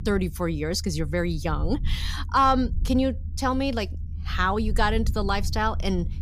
34 years because you're very young um, can you tell me like how you got into the lifestyle, and